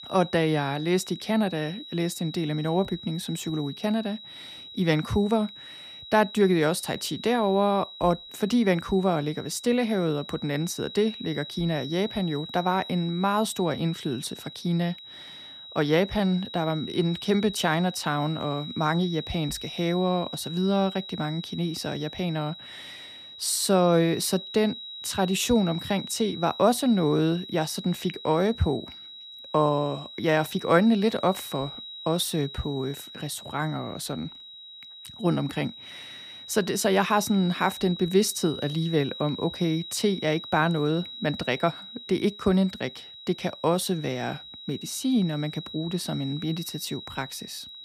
Og da jeg læste i Canada, jeg læste en del af min overbygning som psykolog i Canada, i Vancouver, der dyrkede jeg også tai chi derovre, og fordi Vancouver ligger ved Stillehavet, og på den anden side af det ligger Kina og Japan jo, der var en meget stor indflydelse fra Kina og Japan. Der var en kæmpe Chinatown og mange japanske haver og så videre, rigtig mange kinesere og japanere. Så, så, den tradition omkring te var også noget, jeg sådan fik øje på, og jeg fik øjnene lidt op for også på restauranter og sådan rundt omkring. Så, det, så jeg har sådan haft en bevidsthed alligevel om, okay, te er ikke bare noget, man drikker. Det er ikke kun en drik. Det kan også være medicin, og man kan bruge det som en meditativ praksis.